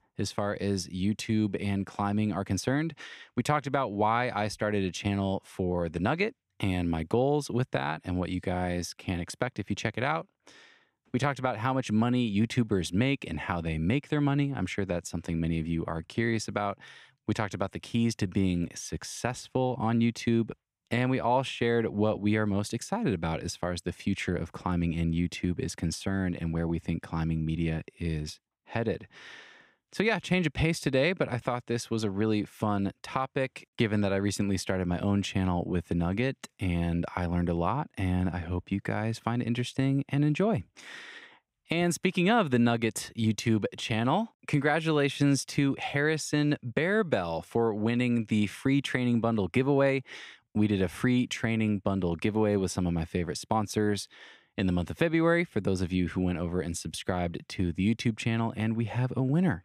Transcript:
as far as YouTube and climbing are concerned. We talked about why I started a channel for The Nugget and my goals with that and what you guys can expect if you check it out. We talked about how much money YouTubers make and how they make their money. I'm sure that's something many of you are curious about we talked about the keys to being successful on youtube and we all shared what we are most excited about as far as the future of climbing in youtube is concerned and where we think climbing media is headed so yeah change of pace today but i thought this was a really fun topic given that i recently started my own channel with the nugget and i learned a lot and i hope you guys find it interesting and enjoy and speaking of the Nugget YouTube channel, congratulations to Harrison Bearbell for winning the free training bundle giveaway. We did a free training bundle giveaway with some of my favorite sponsors in the month of February for those of you who went over and subscribed to the YouTube channel and we have a winner.